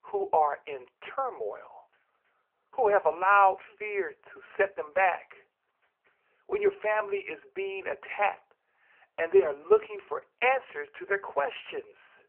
who are in turmoil, who have allowed fear to set them back. When your family is being attacked and they are looking for answers to their questions,